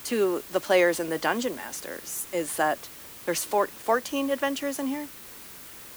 to the players and the dungeon masters is that there's four, 14 adventures in here